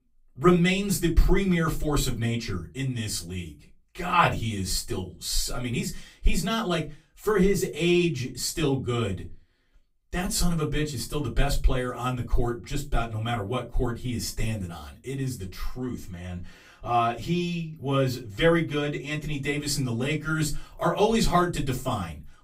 remains the premier force of nature in this league. God, he is still. I mean, he's he's not like for his age, still good. That son of a bitch is still the best player on the court, just about no matter what court he is standing on. It is the truth, man. Uh, he was very good. Anthony Davis and the Lakers are always hard to define.